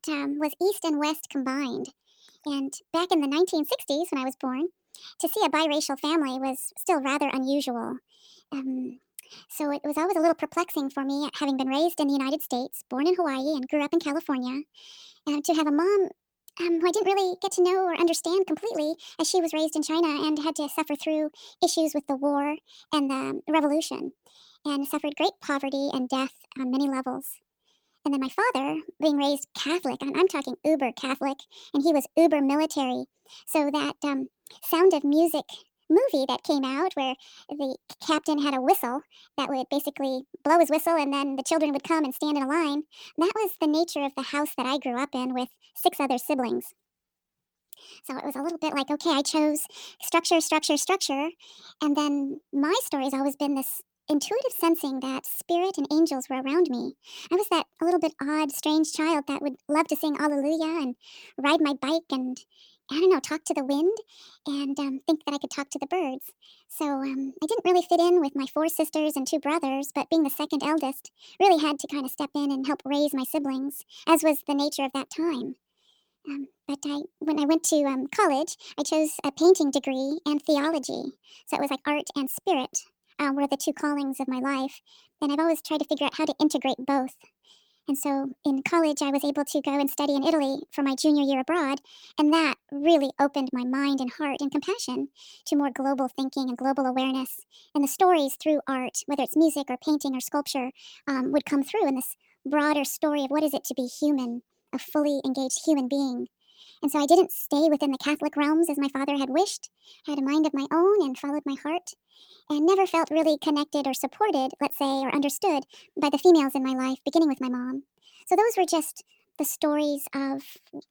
um, was east and west combined and back in the 1960s when i was born to see a biracial family was still rather unusual um, so it was always a little perplexing for me having been raised in the united states born in hawaii and grew up in california and to have a mom um, who I didn't really get to know or understand completely as she was raised in China and had to suffer through issues with the war and the um, revolution and suffered great poverty and death on many levels. And then my father, being raised Catholic, and I'm talking uber Catholic, and he was uber military. So that um, sound of music. Movie that came out where the c- captain had a whistle that would basically blow his whistle, and then the children would come and stand in a line. That was the nature of the house that I grew up in with six other siblings. So it was a little bit like, okay, I chose structure, structure, structure. And then my story has always been this intuitive sensing that spirit and angels were around me i was that a little bit odd strange child that would love to sing hallelujah and ride my bike and i don't know talk to the wind and um, think that i could talk to the birds so um, i didn't really fit in with my four sisters and two brothers but being the second eldest really had to kind of step in and help raise my siblings as was the nature of that time um, but i when i went to um, college i chose a painting degree and theology so it was like art and spirit um, were the two callings of my life and i've always tried to figure out how to integrate both and so in college, I was able to go and study in Italy for my junior year abroad. And that really opened my mind and heart and compassion to more global thinking and global awareness. And the stories through art, whether it's music or painting or sculpture, um, would come through in this broader story of what is it to be human, a fully engaged human being and so i didn't stay within the catholic realms as my father had wished had a mind of my own and followed my heart and never felt really connected or supported let's say or understood by the females in my life beginning with my mom so those were just the stories of